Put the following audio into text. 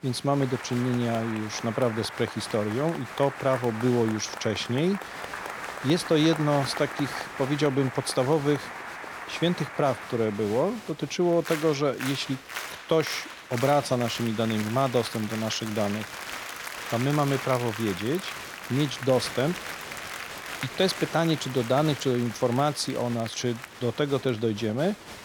więc mamy do czynienia już naprawdę z prehistorią, i to prawo było już wcześniej. Jest to jedno z takich, powiedziałbym, podstawowych. Świętych praw, które było, dotyczyło tego, że jeśli ktoś obraca naszymi danymi, ma dostęp do naszych danych, to my mamy prawo wiedzieć i mieć dostęp. I to jest pytanie, czy do danych, czy do informacji o nas, czy do tego też dojdziemy,